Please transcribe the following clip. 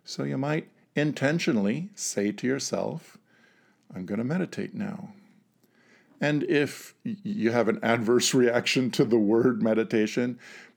So, you might intentionally say to yourself, I'm going to meditate now. And if you have an adverse reaction to the word meditation,